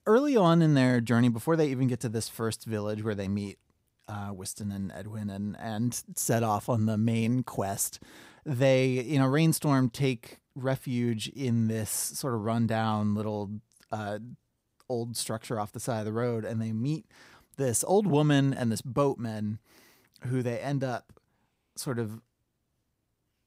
early on in their journey before they even get to this first village where they meet. Uh, Wiston and Edwin and and set off on the main quest. They, in a rainstorm, take refuge in this sort of rundown little uh, old structure off the side of the road, and they meet this old woman and this boatman, who they end up sort of